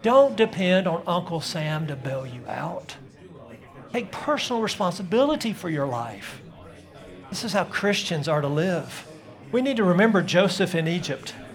don't depend on uncle sam to bail you out. take personal responsibility for your life. this is how christians are to live. we need to remember joseph in egypt.